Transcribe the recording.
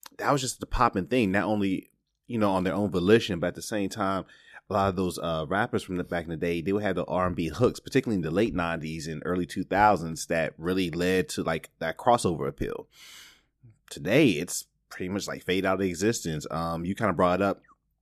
that was just the popping thing, not only you know on their own volition, but at the same time. A lot of those uh, rappers from the back in the day, they would have the R and B hooks, particularly in the late nineties and early two thousands that really led to like that crossover appeal. Today it's pretty much like fade out of existence. Um, you kinda brought up